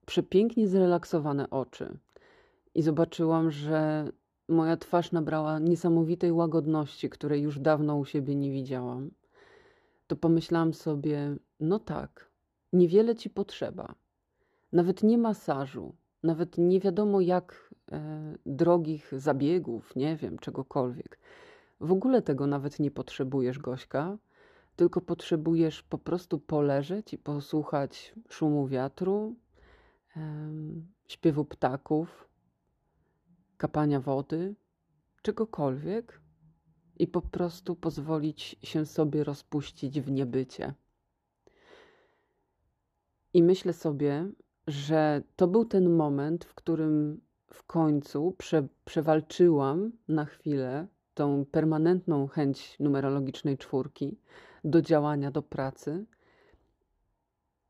przepięknie zrelaksowane oczy. I zobaczyłam, że moja twarz nabrała niesamowitej łagodności, której już dawno u siebie nie widziałam. To pomyślałam sobie: No tak, niewiele ci potrzeba, nawet nie masażu nawet nie wiadomo jak e, drogich zabiegów, nie wiem, czegokolwiek. W ogóle tego nawet nie potrzebujesz, Gośka. Tylko potrzebujesz po prostu poleżeć i posłuchać szumu wiatru, e, śpiewu ptaków, kapania wody, czegokolwiek i po prostu pozwolić się sobie rozpuścić w niebycie. I myślę sobie: że to był ten moment, w którym w końcu prze- przewalczyłam na chwilę tą permanentną chęć numerologicznej czwórki do działania, do pracy,